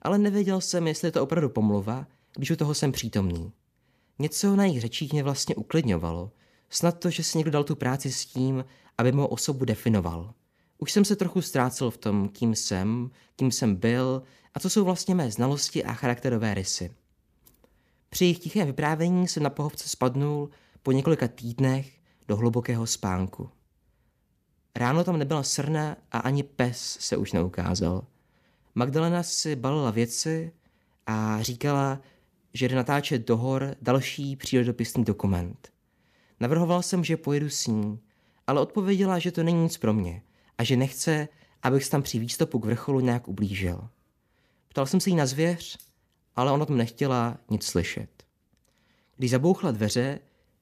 ale nevěděl jsem, jestli je to opravdu pomluva, když u toho jsem přítomný. Něco na jejich řečích mě vlastně uklidňovalo, snad to, že si někdo dal tu práci s tím, aby mu osobu definoval. Už jsem se trochu ztrácil v tom, kým jsem, kým jsem byl a co jsou vlastně mé znalosti a charakterové rysy. Při jejich tichém vyprávění jsem na pohovce spadnul po několika týdnech do hlubokého spánku. Ráno tam nebyla srna a ani pes se už neukázal. Magdalena si balila věci a říkala, že jde natáčet dohor další přírodopisný dokument. Navrhoval jsem, že pojedu s ní, ale odpověděla, že to není nic pro mě a že nechce, abych se tam při výstupu k vrcholu nějak ublížil. Ptal jsem se jí na zvěř, ale ona tam nechtěla nic slyšet. Když zabouchla dveře,